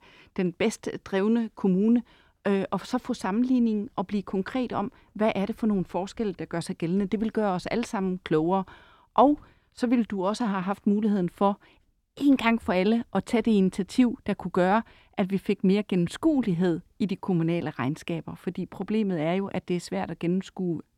den bedst drevne kommune, og så få sammenligning og blive konkret om, hvad er det for nogle forskelle, der gør sig gældende? Det vil gøre os alle sammen klogere, og så ville du også have haft muligheden for, en gang for alle, at tage det initiativ, der kunne gøre, at vi fik mere gennemskuelighed i de kommunale regnskaber. Fordi problemet er jo, at det er svært at gennemskue,